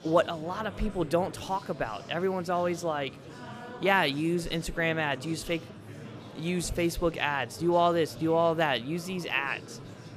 What a lot of people don't talk about. Everyone's always like, "Yeah, use Instagram ads. Use fake." Use Facebook ads, do all this, do all that, use these ads.